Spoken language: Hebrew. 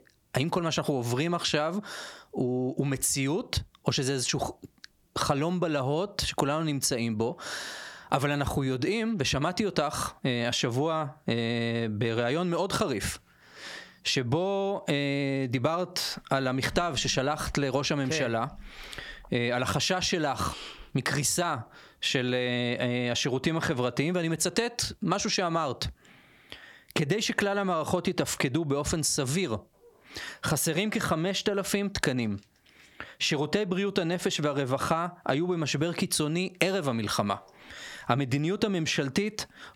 האם כל מה שאנחנו עוברים עכשיו הוא, הוא מציאות, או שזה איזשהו חלום בלהות שכולנו נמצאים בו, אבל אנחנו יודעים, ושמעתי אותך אה, השבוע אה, בריאיון מאוד חריף, שבו אה, דיברת על המכתב ששלחת לראש הממשלה. Okay. על החשש שלך מקריסה של uh, uh, השירותים החברתיים, ואני מצטט משהו שאמרת: "כדי שכלל המערכות יתפקדו באופן סביר, חסרים כ-5,000 תקנים. שירותי בריאות הנפש והרווחה היו במשבר קיצוני ערב המלחמה. המדיניות הממשלתית